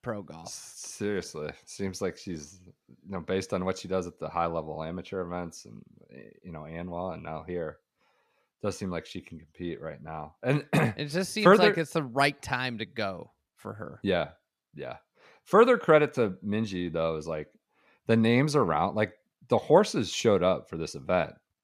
pro golf. Seriously. Seems like she's you know, based on what she does at the high level amateur events and you know, well, and now here. Does seem like she can compete right now. And it just seems further, like it's the right time to go for her. Yeah. Yeah. Further credit to Minji, though, is like the names around, like the horses showed up for this event.